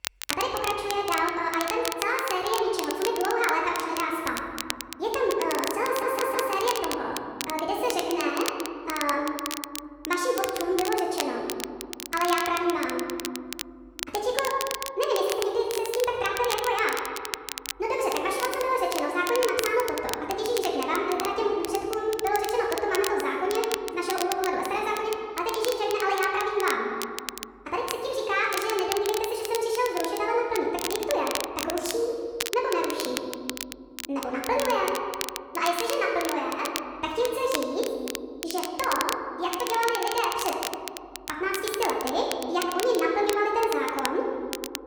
A tady pokračuje dál a je tam celá série něčeho, co mi dlouhá léta už nedá spát. Je tam uh, celá série toho, uh, kde se řekne, uh, Vaším otcům bylo řečeno, ale já pravím vám. A teď jako, nevím, jestli jste někdy se s tím tak trápili jako já. No dobře, tak vašim otcům bylo řečeno, v zákoně je napsáno toto. A teď Ježíš řekne vám, teda těm předkům bylo řečeno toto, máme to v zákoně, z našeho úhlu pohledu ve starém zákoně, ale teď Ježíš řekne, ale já pravím vám. A tady předtím říká, že nedomnívejte se, že jsem přišel zrušit, ale naplnit. Tak jak to je? Tak ruší nebo neruší? Nebo naplňuje? No a jestliže naplňuje, tak tím chce říct, že to, jak to dělali lidé před 15. lety, jak oni naplňovali ten zákon,